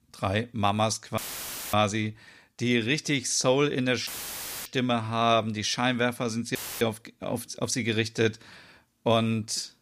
drei Mamas quasi die richtig Soul in der Stimme haben die Scheinwerfer sind sie auf auf, auf sie gerichtet und,